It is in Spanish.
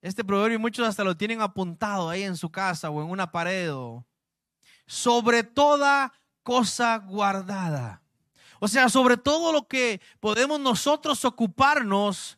Este proverbio y muchos hasta lo tienen apuntado ahí en su casa o en una pared o sobre toda cosa guardada. O sea, sobre todo lo que podemos nosotros ocuparnos